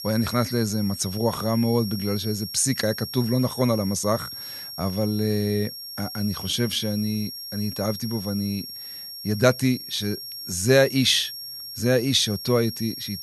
היה נכנס לאיזה מצב רוח רע מאוד, בגלל שאיזה פסיק היה כתוב לא נכון על המסך, אבל uh, אני חושב שאני התאהבתי בו, ואני ידעתי שזה האיש, זה האיש שאותו הייתי,